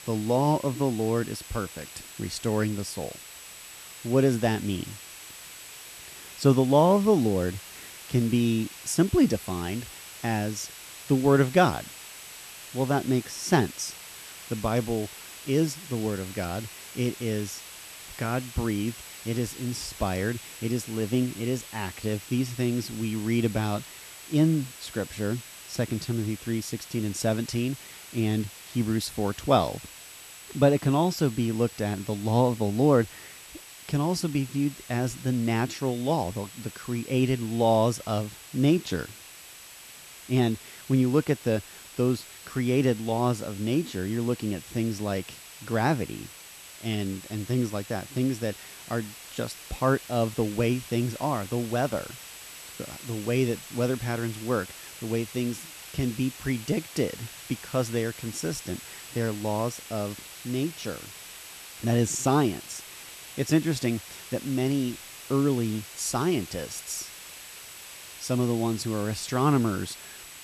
the law of the Lord is perfect, restoring the soul. What does that mean? So the law of the Lord can be simply defined as the word of God. Well, that makes sense. The Bible is the word of God. It is God breathed, it is inspired, it is living, it is active. These things we read about in scripture, 2 Timothy 3:16 and 17 and Hebrews 4:12. But it can also be looked at the law of the Lord can also be viewed as the natural law the, the created laws of nature and when you look at the those created laws of nature you're looking at things like gravity and and things like that things that are just part of the way things are the weather the, the way that weather patterns work the way things can be predicted because they are consistent they are laws of nature that is science it's interesting that many early scientists, some of the ones who are astronomers,